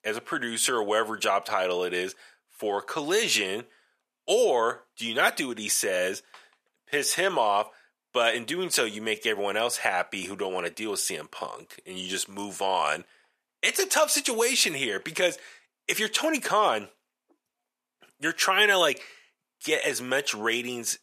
as a producer or whatever job title it is for Collision, or do you not do what he says, piss him off? But in doing so, you make everyone else happy who don't want to deal with CM Punk and you just move on. It's a tough situation here because if you're Tony Khan, you're trying to like get as much ratings